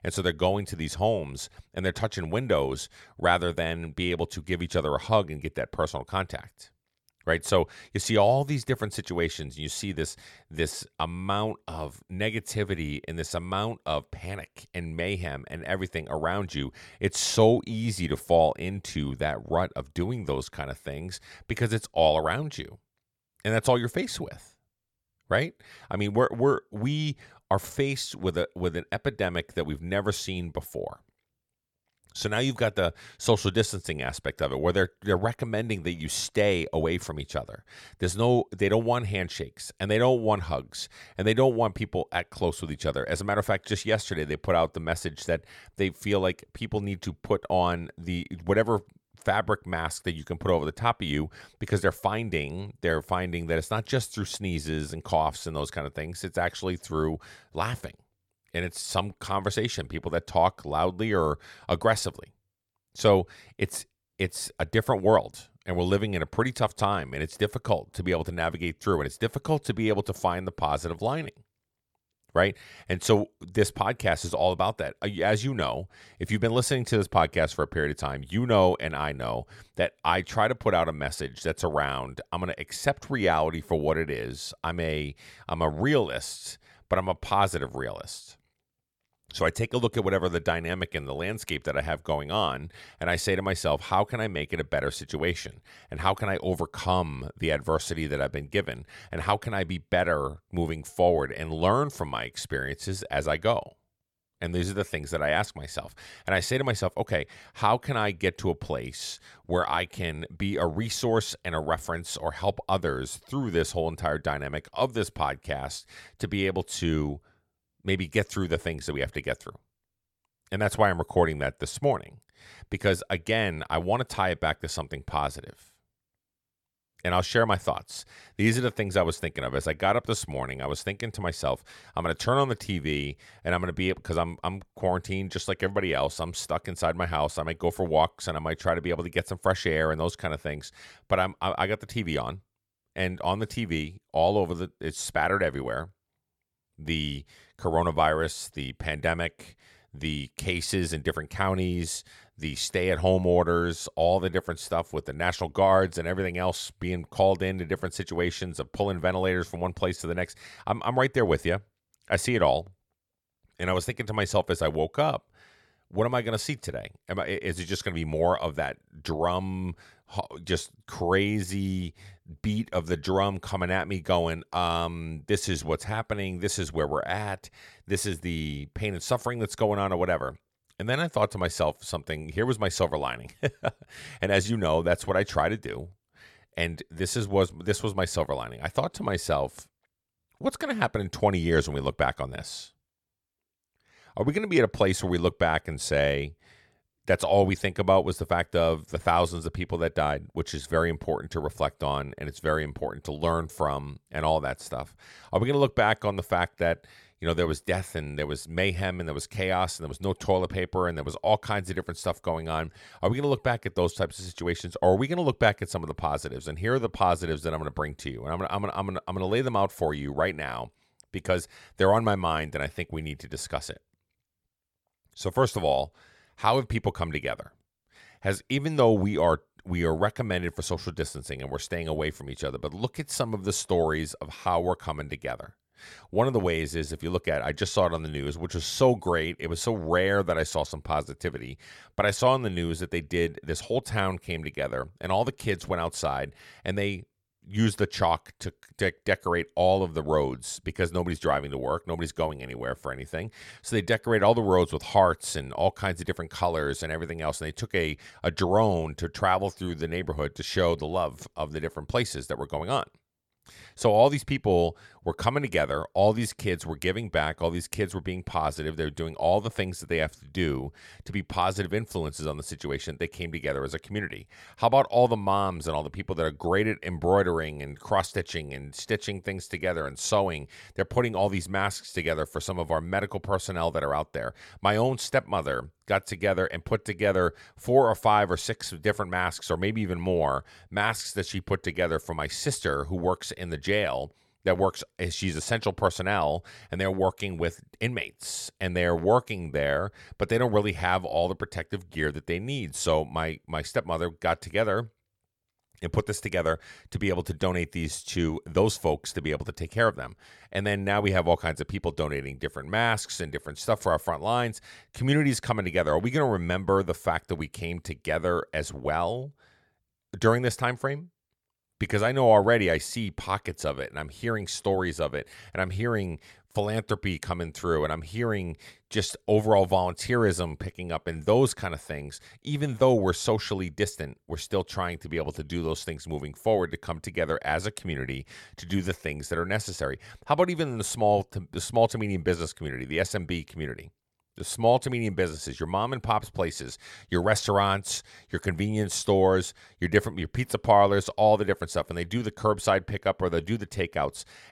And so they're going to these homes and they're touching windows rather than be able to give each other a hug and get that personal contact? Right. So you see all these different situations and you see this this amount of negativity and this amount of panic and mayhem and everything around you. It's so easy to fall into that rut of doing those kind of things because it's all around you. And that's all you're faced with. Right. I mean, we're we're we are faced with a with an epidemic that we've never seen before. So now you've got the social distancing aspect of it where they're, they're recommending that you stay away from each other. There's no they don't want handshakes and they don't want hugs and they don't want people at close with each other. As a matter of fact, just yesterday they put out the message that they feel like people need to put on the whatever fabric mask that you can put over the top of you because they're finding they're finding that it's not just through sneezes and coughs and those kind of things. it's actually through laughing and it's some conversation people that talk loudly or aggressively. So, it's it's a different world and we're living in a pretty tough time and it's difficult to be able to navigate through and it's difficult to be able to find the positive lining. Right? And so this podcast is all about that. As you know, if you've been listening to this podcast for a period of time, you know and I know that I try to put out a message that's around I'm going to accept reality for what it is. I'm a I'm a realist, but I'm a positive realist. So, I take a look at whatever the dynamic and the landscape that I have going on, and I say to myself, How can I make it a better situation? And how can I overcome the adversity that I've been given? And how can I be better moving forward and learn from my experiences as I go? And these are the things that I ask myself. And I say to myself, Okay, how can I get to a place where I can be a resource and a reference or help others through this whole entire dynamic of this podcast to be able to maybe get through the things that we have to get through and that's why i'm recording that this morning because again i want to tie it back to something positive positive. and i'll share my thoughts these are the things i was thinking of as i got up this morning i was thinking to myself i'm going to turn on the tv and i'm going to be able, because i'm i'm quarantined just like everybody else i'm stuck inside my house i might go for walks and i might try to be able to get some fresh air and those kind of things but i'm i got the tv on and on the tv all over the it's spattered everywhere the coronavirus the pandemic the cases in different counties the stay-at-home orders all the different stuff with the national guards and everything else being called in to different situations of pulling ventilators from one place to the next i'm, I'm right there with you i see it all and i was thinking to myself as i woke up what am I going to see today? Am I? Is it just going to be more of that drum, just crazy beat of the drum coming at me, going, um, "This is what's happening. This is where we're at. This is the pain and suffering that's going on, or whatever." And then I thought to myself, something here was my silver lining, and as you know, that's what I try to do. And this is was this was my silver lining. I thought to myself, "What's going to happen in twenty years when we look back on this?" are we going to be at a place where we look back and say that's all we think about was the fact of the thousands of people that died which is very important to reflect on and it's very important to learn from and all that stuff are we going to look back on the fact that you know there was death and there was mayhem and there was chaos and there was no toilet paper and there was all kinds of different stuff going on are we going to look back at those types of situations or are we going to look back at some of the positives and here are the positives that i'm going to bring to you and i'm going to, I'm, going to, I'm, going to, I'm going to lay them out for you right now because they're on my mind and i think we need to discuss it so first of all how have people come together has even though we are we are recommended for social distancing and we're staying away from each other but look at some of the stories of how we're coming together one of the ways is if you look at it, i just saw it on the news which was so great it was so rare that i saw some positivity but i saw in the news that they did this whole town came together and all the kids went outside and they use the chalk to de- decorate all of the roads because nobody's driving to work nobody's going anywhere for anything so they decorated all the roads with hearts and all kinds of different colors and everything else and they took a, a drone to travel through the neighborhood to show the love of the different places that were going on so all these people we're coming together. All these kids were giving back. All these kids were being positive. They're doing all the things that they have to do to be positive influences on the situation. They came together as a community. How about all the moms and all the people that are great at embroidering and cross stitching and stitching things together and sewing? They're putting all these masks together for some of our medical personnel that are out there. My own stepmother got together and put together four or five or six different masks, or maybe even more masks that she put together for my sister who works in the jail. That works. She's essential personnel, and they're working with inmates, and they're working there, but they don't really have all the protective gear that they need. So my my stepmother got together and put this together to be able to donate these to those folks to be able to take care of them. And then now we have all kinds of people donating different masks and different stuff for our front lines. Communities coming together. Are we going to remember the fact that we came together as well during this time frame? because i know already i see pockets of it and i'm hearing stories of it and i'm hearing philanthropy coming through and i'm hearing just overall volunteerism picking up and those kind of things even though we're socially distant we're still trying to be able to do those things moving forward to come together as a community to do the things that are necessary how about even the small to, the small to medium business community the smb community the small to medium businesses, your mom and pop's places, your restaurants, your convenience stores, your different your pizza parlors, all the different stuff. And they do the curbside pickup or they do the takeouts.